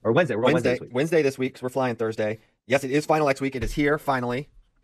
or wednesday we're going wednesday, wednesday this week because we're flying thursday Yes, it is Final X Week. It is here finally.